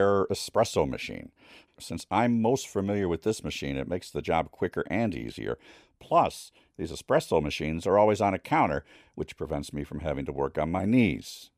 Espresso machine. Since I'm most familiar with this machine, it makes the job quicker and easier. Plus, these espresso machines are always on a counter. Which prevents me from having to work on my knees.